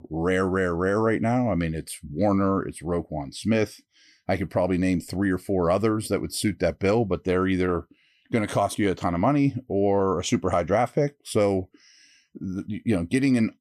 rare, rare, rare right now. I mean, it's Warner, it's Roquan Smith. I could probably name three or four others that would suit that bill, but they're either going to cost you a ton of money or a super high draft pick. So, you know, getting an